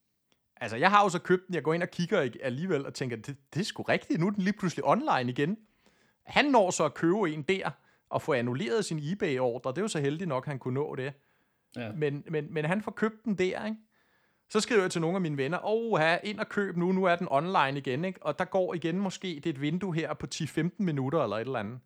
Altså, jeg har jo så købt den. Jeg går ind og kigger alligevel og tænker, at det, det er sgu rigtigt. Nu er den lige pludselig online igen. Han når så at købe en der og få annulleret sin eBay-ordre. Det er jo så heldig nok, at han kunne nå det. Ja. Men, men, men han får købt den der. Ikke? Så skriver jeg til nogle af mine venner, åh oh, at ind og køb nu. Nu er den online igen. Ikke? Og der går igen måske det er et vindue her på 10-15 minutter eller et eller andet.